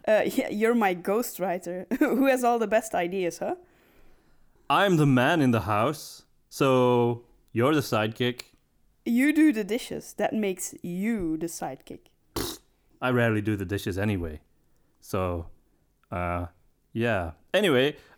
Uh, yeah, you're my ghost writer who has all the best ideas, huh? I'm the man in the house, so you're the sidekick. You do the dishes. That makes you the sidekick. I rarely do the dishes anyway. So, uh, yeah. Anyway,